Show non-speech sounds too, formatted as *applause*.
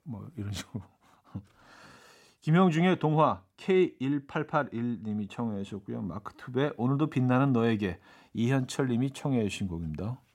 뭐 이런 식으로. *laughs* 김영중의 동화 K1881님이 청해하셨고요. 마크 투베 오늘도 빛나는 너에게 이현철님이 청해하신 곡입니다.